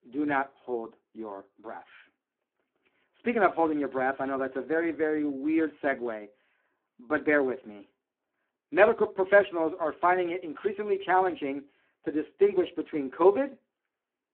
Do not hold your breath. Speaking of holding your breath, I know that's a very, very weird segue, but bear with me. Medical professionals are finding it increasingly challenging to distinguish between COVID,